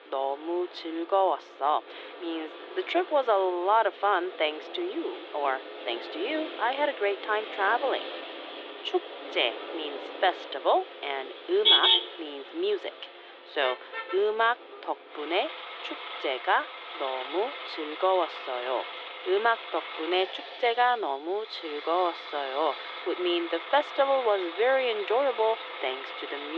너무 즐거웠어 means the trip was a lot of fun thanks to you or thanks to you I had a great time traveling. 축제 means festival and 음악 means music. So 음악 덕분에 축제가 너무 즐거웠어요. 음악 덕분에 축제가 너무 즐거웠어요 would mean the festival was very enjoyable thanks to the